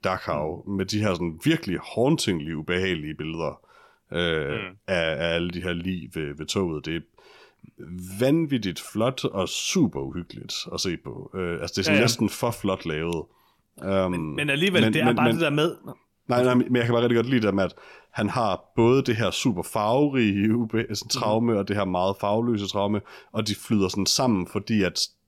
Dachau, med de her sådan virkelig hauntingly ubehagelige billeder, øh, mm. af, af alle de her lige ved, ved toget. Det er, vanvittigt flot og super uhyggeligt at se på. Øh, altså Det er næsten ja, ja. for flot lavet. Um, men, men alligevel, men, det arbejder der med... No. Nej, nej, men jeg kan bare rigtig godt lide det med, at han har både det her super farverige traume mm. og det her meget farveløse traume, og de flyder sådan sammen, fordi at...